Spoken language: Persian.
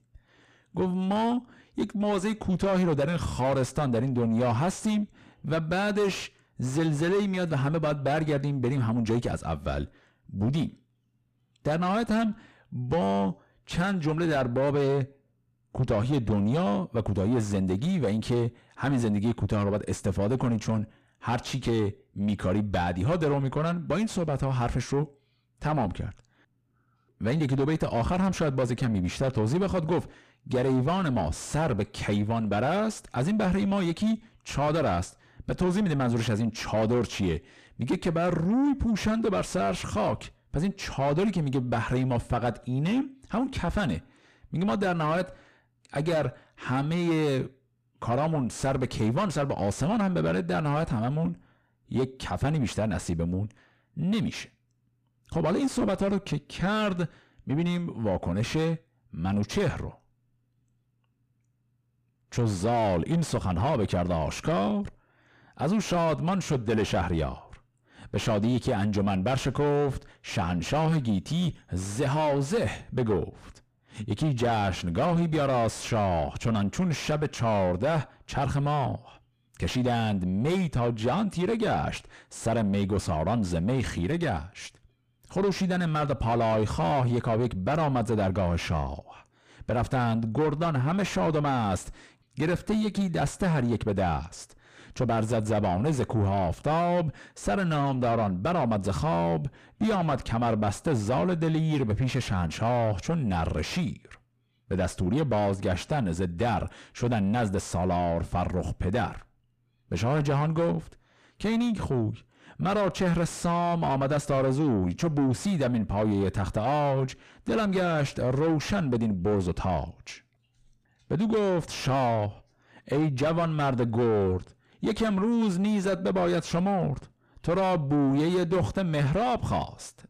گفت ما یک موازه کوتاهی رو در این خارستان در این دنیا هستیم و بعدش زلزله میاد و همه باید برگردیم بریم همون جایی که از اول بودیم در نهایت هم با چند جمله در باب کوتاهی دنیا و کوتاهی زندگی و اینکه همین زندگی کوتاه رو باید استفاده کنید چون هرچی که میکاری بعدی ها درو میکنن با این صحبت ها حرفش رو تمام کرد و این یکی دو بیت آخر هم شاید بازی کمی بیشتر توضیح بخواد گفت گریوان ما سر به کیوان برست از این بهره ای ما یکی چادر است به توضیح میده منظورش از این چادر چیه میگه که بر روی پوشند و بر سرش خاک پس این چادری که میگه بهره ما فقط اینه همون کفنه میگه ما در نهایت اگر همه کارامون سر به کیوان سر به آسمان هم ببره در نهایت هممون یک کفنی بیشتر نصیبمون نمیشه خب حالا این صحبت ها رو که کرد میبینیم واکنش منوچه رو چو زال این سخنها کرده آشکار از او شادمان شد دل شهریار به شادی یکی انجمن برش گفت شهنشاه گیتی زهازه بگفت یکی جشنگاهی بیاراست شاه چونانچون شب چهارده چرخ ماه کشیدند می تا جان تیره گشت سر می گساران ز خیره گشت خروشیدن مرد پالای خواه یکا یک, یک برآمد ز درگاه شاه برفتند گردان همه شادم است گرفته یکی دسته هر یک به دست چو برزد زبانه ز کوه آفتاب سر نامداران برآمد ز خواب بیامد کمر بسته زال دلیر به پیش شهنشاه چون نر شیر به دستوری بازگشتن ز در شدن نزد سالار فرخ پدر به شاه جهان گفت که اینی خوی مرا چهر سام آمد آرزوی دارزوی چو بوسیدم این پایه تخت آج دلم گشت روشن بدین برز و تاج دو گفت شاه ای جوان مرد گرد یکم روز نیزت بباید شمرد تو را بویه ی دخت مهراب خواست